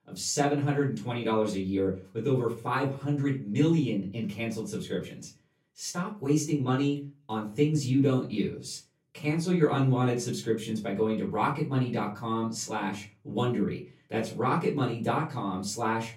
of $720 a year with over 500 million in canceled subscriptions. Stop wasting money on things you don't use. Cancel your unwanted subscriptions by going to rocketmoney.com/wondery. That's